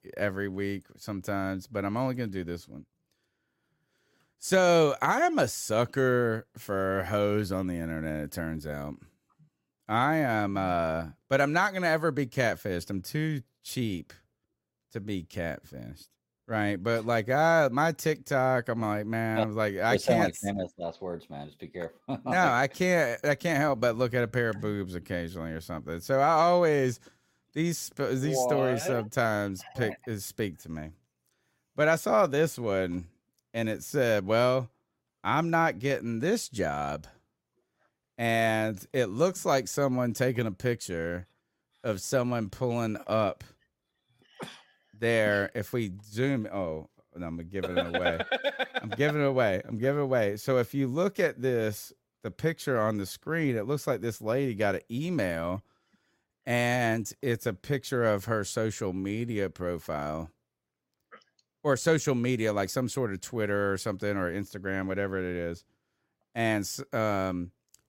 every week sometimes, but I'm only gonna do this one. So I am a sucker for hoes on the internet, it turns out. I am uh, but I'm not gonna ever be catfished, I'm too cheap. To be catfished, right? But like, I my TikTok, I'm like, man, I'm like, i was like, I can't. Last words, man, just be careful. no, I can't. I can't help but look at a pair of boobs occasionally or something. So I always these these what? stories sometimes pick speak to me. But I saw this one and it said, "Well, I'm not getting this job," and it looks like someone taking a picture of someone pulling up there if we zoom oh and i'm gonna give it away i'm giving it away i'm giving it away so if you look at this the picture on the screen it looks like this lady got an email and it's a picture of her social media profile or social media like some sort of twitter or something or instagram whatever it is and um